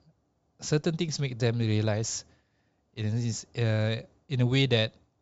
certain things make them realize in, uh, in a way that